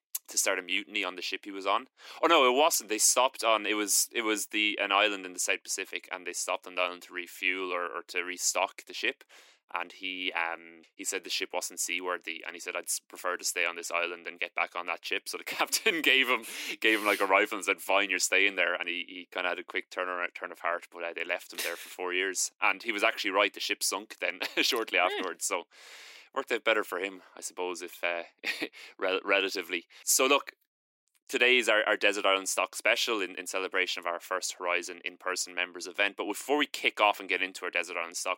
to start a mutiny on the ship he was on. Oh no, it wasn't. They stopped on. It was. It was the an island in the South Pacific, and they stopped on the island to refuel or, or to restock the ship. And he, um, he said the ship wasn't seaworthy, and he said I'd prefer to stay on this island and get back on that ship. So the captain gave him, gave him like a rifle and said, "Fine, you're staying there." And he, he kind of had a quick turn around, turn of heart, but uh, they left him there for four years. And he was actually right; the ship sunk then shortly afterwards. Yeah. So worked out better for him, I suppose, if uh, relatively. So look. Today is our, our Desert Island Stock special in, in celebration of our first Horizon in person members event. But before we kick off and get into our Desert Island